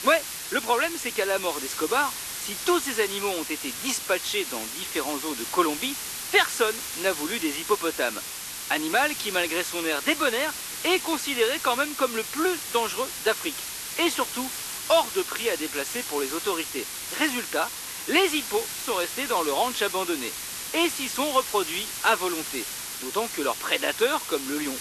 Ouais, le problème c'est qu'à la mort Scobars, si tous ces animaux ont été dispatchés dans différents eaux de Colombie, personne n'a voulu des hippopotames. Animal qui, malgré son air débonnaire, est considéré quand même comme le plus dangereux d'Afrique. Et surtout, hors de prix à déplacer pour les autorités. Résultat, les hippos sont restés dans le ranch abandonné et s'y sont reproduits à volonté, d'autant que leurs prédateurs, comme le lion